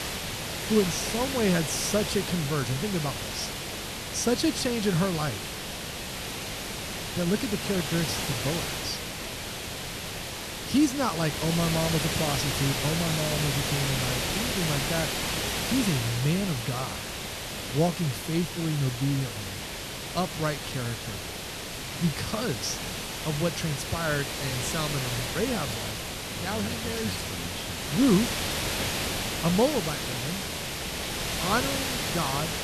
who, in some way, had such a conversion. Think about this such a change in her life. That look at the characteristics of Boaz. He's not like, "Oh, my mom was a prostitute. Oh, my mom was a Canaanite. Anything like that." He's a man of God, walking faithfully and obediently, upright character, because of what transpired in Salmon and Rahab's life. What a now he transformation! Ruth, yeah, a Moabite woman, honoring God,